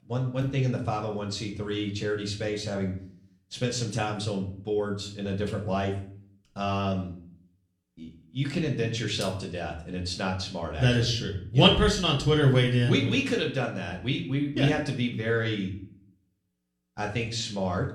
One one thing in the five hundred one c three charity space, having spent some time on boards in a different life, um, y- you can invent yourself to death, and it's not smart. Actually. That is true. You one know. person on Twitter weighed in. We with- we could have done that. we we, yeah. we have to be very. I think smart